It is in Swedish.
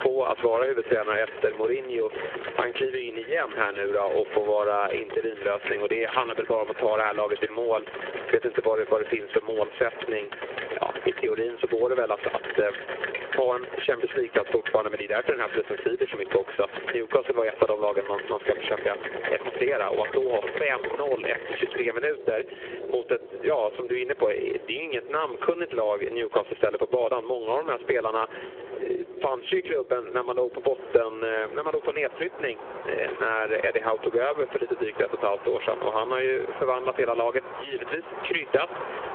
på att vara huvudtränare efter Mourinho. Han kliver in igen här nu då och får vara interimlösning. Och det handlar väl bara om att ta det här laget i mål. Jag vet inte vad det finns för målsättning. Ja, I teorin så går det väl att... att Ta en Champions League-plats fortfarande. Men det är därför den här förlusten svider så mycket också. Newcastle var ett av de lagen man, man ska försöka eh, passera. Och att då ha 5-0 efter 23 minuter. Mot ett, ja, som du är inne på. Det är ju inget namnkunnigt lag Newcastle ställer på badan. Många av de här spelarna eh, fanns ju i klubben när man låg på botten. Eh, när man låg på nedflyttning. Eh, när Eddie Howe tog över för lite dykt ett och ett halvt år sedan. Och han har ju förvandlat hela laget. Givetvis kryddat